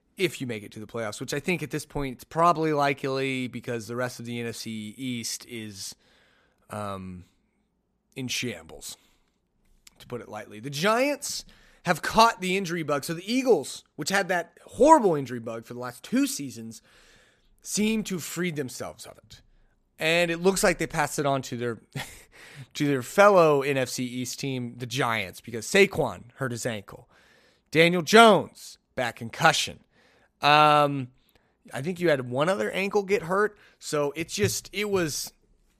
If you make it to the playoffs, which I think at this point it's probably likely because the rest of the NFC East is. Um, in shambles, to put it lightly, the Giants have caught the injury bug. So the Eagles, which had that horrible injury bug for the last two seasons, seem to have freed themselves of it, and it looks like they passed it on to their to their fellow NFC East team, the Giants, because Saquon hurt his ankle, Daniel Jones back concussion. Um, I think you had one other ankle get hurt. So it's just it was